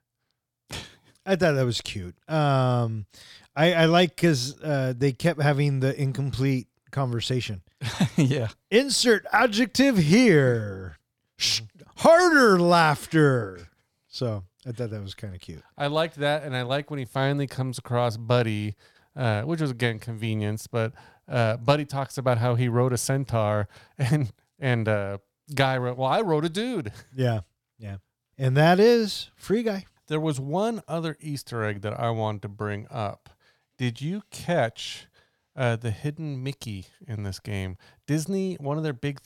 that was cute. Um I I like cause uh they kept having the incomplete conversation. yeah. Insert adjective here. Shh. harder laughter. So I thought that was kind of cute. I liked that and I like when he finally comes across buddy, uh, which was again convenience, but uh, Buddy talks about how he wrote a centaur and and uh, guy wrote well I wrote a dude. Yeah, yeah. And that is free guy. There was one other Easter egg that I wanted to bring up. Did you catch uh, the hidden Mickey in this game? Disney, one of their big